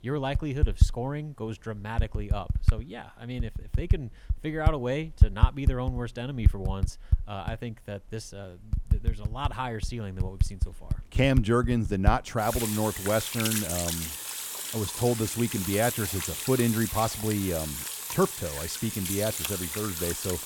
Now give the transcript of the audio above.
your likelihood of scoring goes dramatically up. So, yeah, I mean, if, if they can figure out a way to not be their own worst enemy for once, uh, I think that this, uh, th- there's a lot higher ceiling than what we've seen so far. Cam Jurgens did not travel to Northwestern. Um, I was told this week in Beatrice, it's a foot injury, possibly um, turf toe i speak in beatrice every thursday so